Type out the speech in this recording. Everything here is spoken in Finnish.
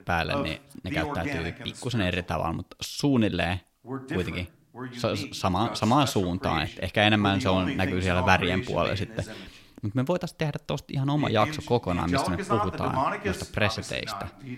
päälle, niin ne käyttäytyy pikkusen eri tavalla, mutta suunnilleen kuitenkin sama- samaan suuntaan, Et ehkä enemmän se on, näkyy siellä värien puolella sitten, mutta me voitaisiin tehdä tuosta ihan oma jakso kokonaan, missä me puhutaan noista preseteistä.